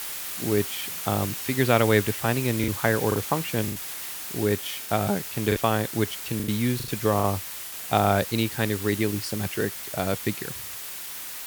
which um, figures out a way of defining a new higher order function which uh, can define which can be used to draw uh, any kind of radially symmetric uh, figure.